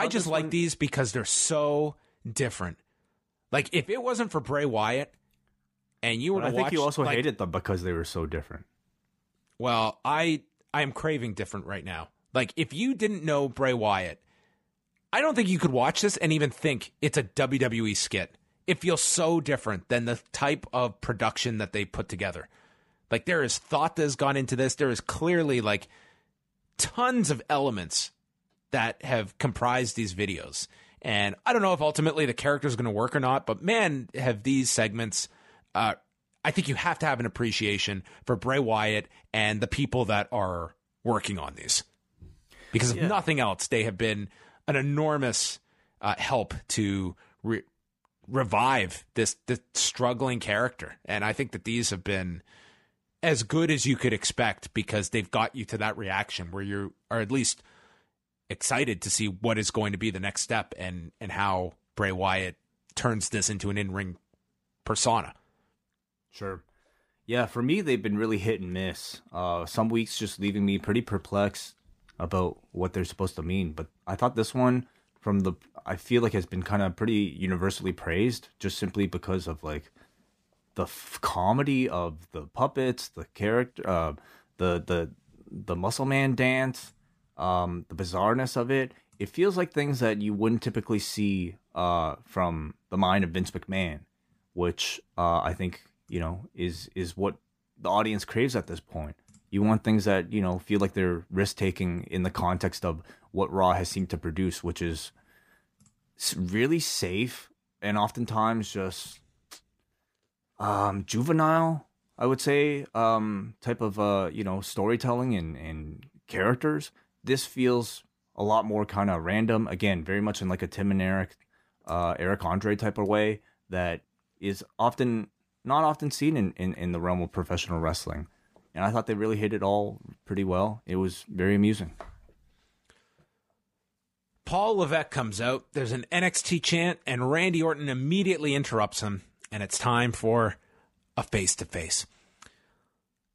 I just like one... these because they're so different like if it wasn't for bray wyatt and you were to i think watch, you also like, hated them because they were so different well i i am craving different right now like if you didn't know bray wyatt i don't think you could watch this and even think it's a wwe skit it feels so different than the type of production that they put together. Like, there is thought that has gone into this. There is clearly like tons of elements that have comprised these videos. And I don't know if ultimately the character is going to work or not, but man, have these segments. Uh, I think you have to have an appreciation for Bray Wyatt and the people that are working on these. Because yeah. if nothing else, they have been an enormous uh, help to. Re- Revive this, this struggling character. And I think that these have been as good as you could expect because they've got you to that reaction where you are at least excited to see what is going to be the next step and, and how Bray Wyatt turns this into an in ring persona. Sure. Yeah. For me, they've been really hit and miss. Uh, some weeks just leaving me pretty perplexed about what they're supposed to mean. But I thought this one from the i feel like it's been kind of pretty universally praised just simply because of like the f- comedy of the puppets the character uh, the, the the muscle man dance um, the bizarreness of it it feels like things that you wouldn't typically see uh, from the mind of vince mcmahon which uh, i think you know is is what the audience craves at this point you want things that you know feel like they're risk-taking in the context of what RAW has seemed to produce, which is really safe and oftentimes just um, juvenile, I would say, um, type of uh, you know storytelling and, and characters. This feels a lot more kind of random. Again, very much in like a Tim and Eric, uh, Eric Andre type of way that is often not often seen in, in in the realm of professional wrestling. And I thought they really hit it all pretty well. It was very amusing. Paul Levesque comes out. There's an NXT chant, and Randy Orton immediately interrupts him. And it's time for a face to face.